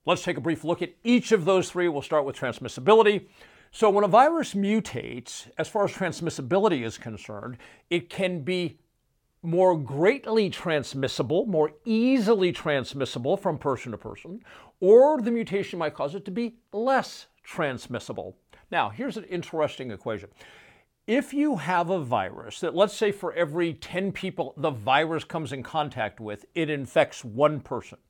Let's take a brief look at each of those three. We'll start with transmissibility. So, when a virus mutates, as far as transmissibility is concerned, it can be more greatly transmissible, more easily transmissible from person to person, or the mutation might cause it to be less transmissible. Now, here's an interesting equation. If you have a virus that, let's say, for every 10 people the virus comes in contact with, it infects one person.